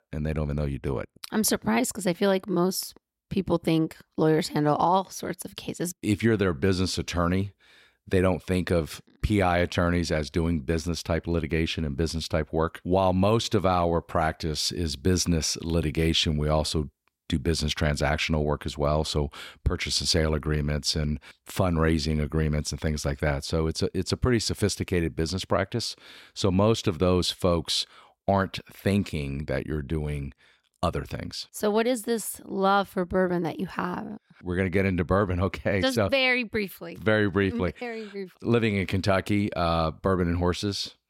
and they don't even know you do it. I'm surprised because I feel like most people think lawyers handle all sorts of cases. If you're their business attorney, they don't think of PI attorneys as doing business type litigation and business type work. While most of our practice is business litigation, we also do business transactional work as well, so purchase and sale agreements and fundraising agreements and things like that. So it's a, it's a pretty sophisticated business practice. So most of those folks aren't thinking that you're doing other things. So what is this love for bourbon that you have? We're gonna get into bourbon. Okay. Just so very briefly. Very briefly. Very briefly. Living in Kentucky, uh bourbon and horses.